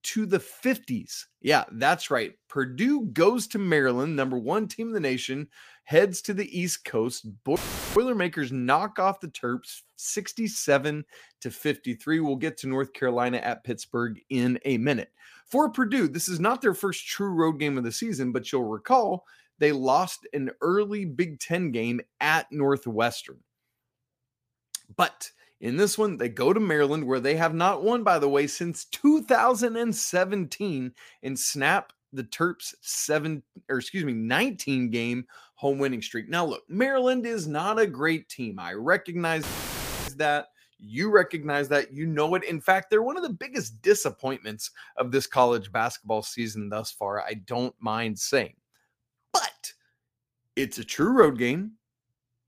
to the 50s. Yeah, that's right. Purdue goes to Maryland, number 1 team in the nation, heads to the East Coast. Boilermakers knock off the Terps, 67 to 53. We'll get to North Carolina at Pittsburgh in a minute. For Purdue, this is not their first true road game of the season, but you'll recall they lost an early Big 10 game at Northwestern. But in this one, they go to Maryland, where they have not won, by the way, since 2017 and snap the Terps seven or excuse me, 19 game home winning streak. Now, look, Maryland is not a great team. I recognize that you recognize that you know it. In fact, they're one of the biggest disappointments of this college basketball season thus far. I don't mind saying, but it's a true road game,